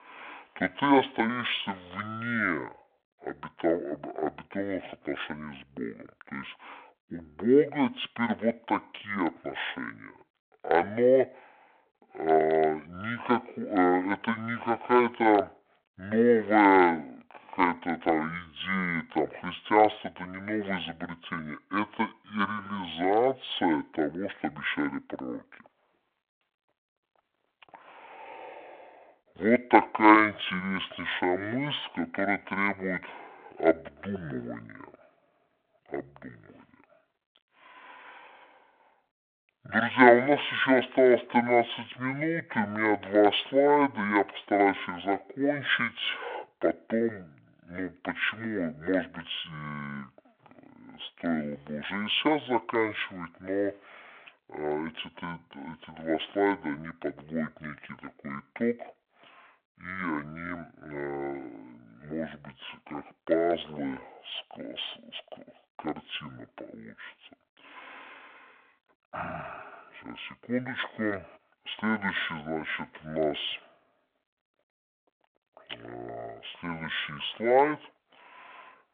то ты остаешься вне обетованных обитов, отношений с Богом. То есть у Бога теперь вот такие отношения. Оно это не какая-то новая какая идея, там христианство это не новое изобретение, это и реализация того, что обещали пророки. Вот такая интереснейшая мысль, которая требует обдумывания, обдумывания. Друзья, у нас еще осталось 13 минут, и у меня два слайда, я постараюсь их закончить. Потом, ну, почему, может быть, и стоило бы уже и сейчас заканчивать, но э, эти, три, эти два слайда они подводят некий такой итог. И они, э, может быть, как пазлы, с, с, с, картина получится. сейчас, секундочку. Следующий значит, у нас э, следующий слайд